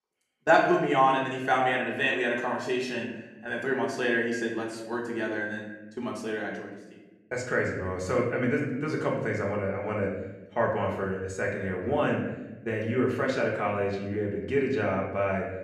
That put me on, and then he found me at an event. We had a conversation, and then three months later, he said, "Let's work together." And then two months later, I joined his team. That's crazy, bro. So I mean, there's there's a couple things I want to I want to harp on for a second here. One that you were fresh out of college and you were able to get a job by